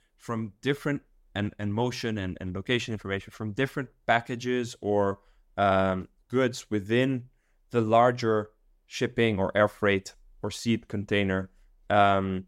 from different and and motion and, and location information from different packages or um, goods within the larger shipping or air freight or seed container um,